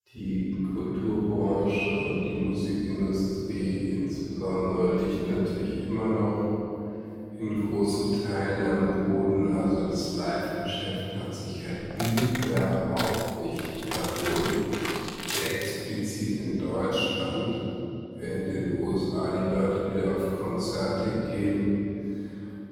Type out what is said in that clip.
Die Kulturbranche und die Musikindustrie insbesondere liegt natürlich immer noch in großen Teilen am Boden. Also, das Live-Geschäft hat sich halt überhaupt nicht erholt. Explizit in Deutschland, während in den USA die Leute wieder auf Konzerte gehen